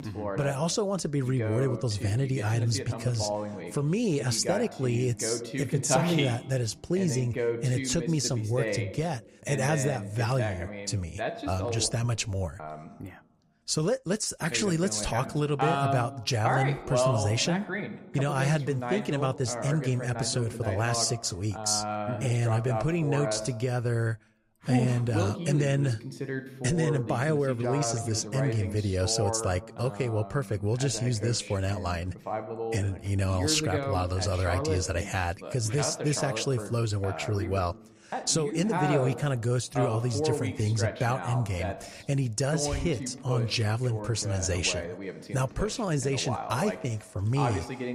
But I also want to be rewarded with those vanity items because for me, aesthetically, it's if it's something that, that is pleasing and it took me some work to get, it adds that value to me, um, mm-hmm. just that much more. Yeah. So let, let's actually let's talk a little bit about javelin personalization. You know, I had been thinking about this endgame episode for the last six weeks. Mm-hmm. And I've been putting notes together, and uh, and then and then Bioware releases this Endgame video. So it's like, okay, well, perfect. We'll just use this for an outline, and you know, I'll scrap a lot of those other ideas that I had because right. this this actually flows and works really well. So in the video, he kind of goes through all these different things about Endgame, and he does hit on javelin personalization. Now, personalization, I think, for me.